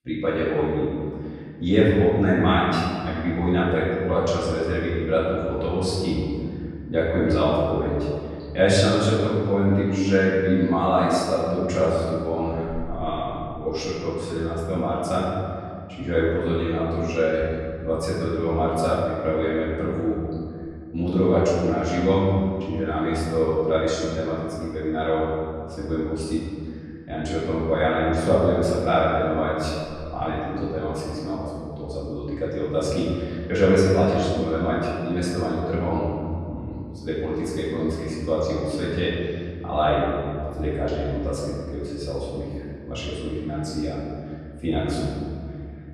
prípade vojny. Je vhodné mať, ak by vojna prepukla čas rezervy vybratú v hotovosti? Ďakujem za odpoveď. Ja ešte na začiatok poviem tým, že by mala ísť táto časť von vo štvrtok 17. marca. Čiže aj upozorním na to, že 22. marca pripravujeme prvú mudrovačku naživo, Čiže namiesto tradičných tematických webinárov vlastne budem hostiť o Tonku a Jana Jursu a budeme sa práve venovať hlavne týmto témam, si myslím, alebo k toho sa budú dotýkať tie otázky. Čiže všeobecne platí, že sa budeme venovať investovaniu trhom v podstate politickej, ekonomickej situácii vo svete, ale aj v podstate každej inej otázke týkajúcej sa osobných, vašich osobných financií a Finaxu.